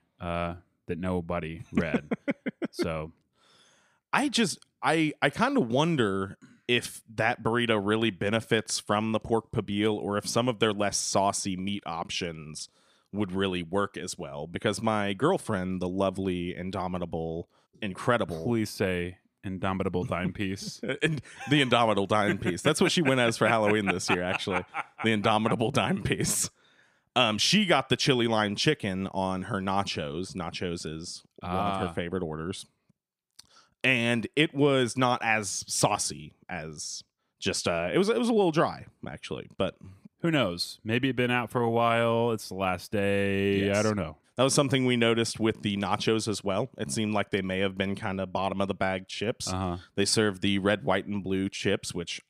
that nobody read. so I just I I kind of wonder. If that burrito really benefits from the pork pabil or if some of their less saucy meat options would really work as well. Because my girlfriend, the lovely, indomitable, incredible. Please say indomitable dime piece. the indomitable dime piece. That's what she went as for Halloween this year, actually. The indomitable dime piece. Um, she got the chili lime chicken on her nachos. Nachos is one uh. of her favorite orders. And it was not as saucy as just, uh, it, was, it was a little dry, actually. But who knows? Maybe it had been out for a while. It's the last day. Yes. I don't know. That was something we noticed with the nachos as well. It seemed like they may have been kind of bottom of the bag chips. Uh-huh. They served the red, white, and blue chips, which